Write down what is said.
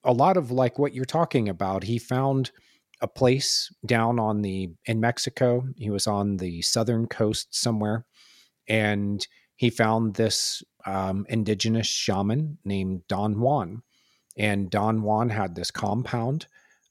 a lot of like what you're talking about. He found a place down on the in Mexico, he was on the southern coast somewhere, and he found this um, indigenous shaman named Don Juan. And Don Juan had this compound.